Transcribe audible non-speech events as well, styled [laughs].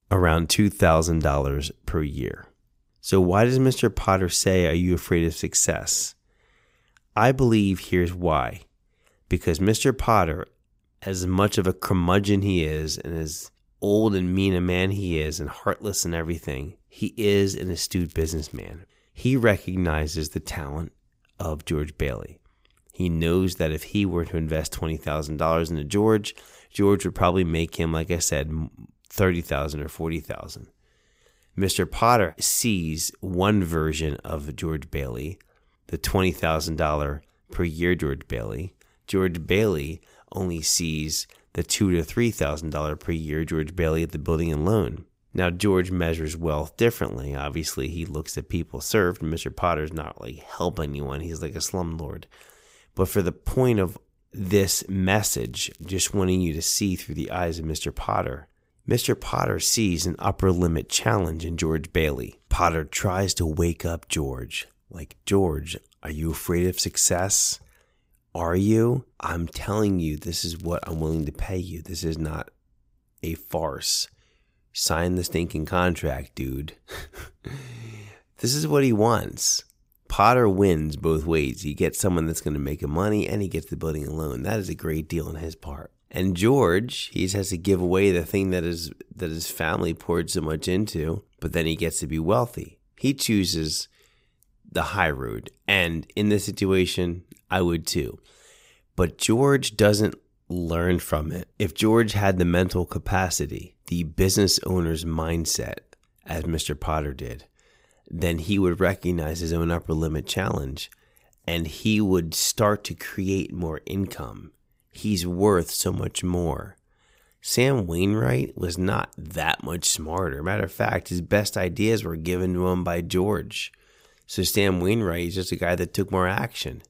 around $2,000 dollars per year. So why does Mr. Potter say, "Are you afraid of success?" I believe here's why, because Mr. Potter, as much of a curmudgeon he is and as old and mean a man he is and heartless and everything, he is an astute businessman. He recognizes the talent of George Bailey. He knows that if he were to invest 20,000 dollars into George, George would probably make him, like I said, 30,000 or 40,000. Mr. Potter sees one version of George Bailey, the $20,000 per year George Bailey. George Bailey only sees the two dollars to $3,000 per year George Bailey at the building and loan. Now George measures wealth differently. Obviously he looks at people served. Mr. Potter's not like help anyone. He's like a slumlord. But for the point of this message, just wanting you to see through the eyes of Mr. Potter, Mr. Potter sees an upper limit challenge in George Bailey. Potter tries to wake up George. Like, George, are you afraid of success? Are you? I'm telling you, this is what I'm willing to pay you. This is not a farce. Sign the stinking contract, dude. [laughs] this is what he wants. Potter wins both ways. He gets someone that's going to make him money, and he gets the building alone. That is a great deal on his part and george he just has to give away the thing that his, that his family poured so much into but then he gets to be wealthy he chooses the high road and in this situation i would too but george doesn't learn from it if george had the mental capacity the business owner's mindset as mr potter did then he would recognize his own upper limit challenge and he would start to create more income He's worth so much more. Sam Wainwright was not that much smarter. Matter of fact, his best ideas were given to him by George. So, Sam Wainwright is just a guy that took more action,